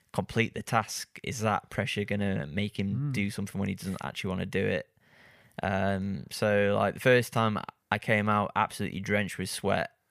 complete the task is that pressure going to make him mm. do something when he doesn't actually want to do it Um so like the first time i came out absolutely drenched with sweat